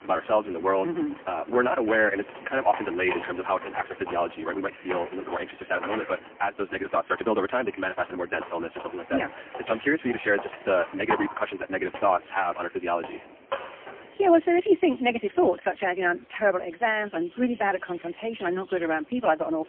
about ourselves and the world, mm-hmm. uh, we're not aware, and it's kind of often delayed in terms of how it impacts our physiology, right? We might feel a little bit more anxious or sad in the moment, but as those negative thoughts start to build over time, they can manifest in a more dense illness or something like that. Yeah. And so I'm curious for you to share just the negative repercussions that negative thoughts have on our physiology yeah well so if you think negative thoughts such as you know I'm terrible at exams i'm really bad at confrontation i'm not good around people i've got an